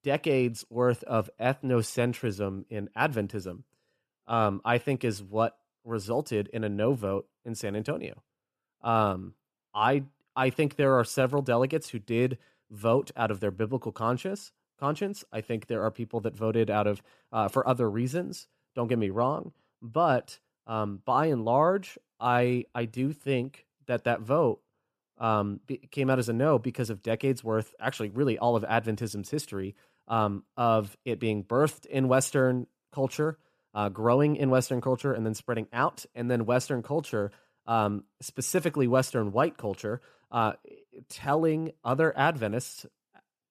decades worth of ethnocentrism in Adventism, um, I think is what resulted in a no vote in San Antonio. Um, I, I think there are several delegates who did vote out of their biblical conscience, Conscience. I think there are people that voted out of uh, for other reasons. Don't get me wrong, but um, by and large, I I do think that that vote um, came out as a no because of decades worth, actually, really, all of Adventism's history um, of it being birthed in Western culture, uh, growing in Western culture, and then spreading out, and then Western culture, um, specifically Western white culture, uh, telling other Adventists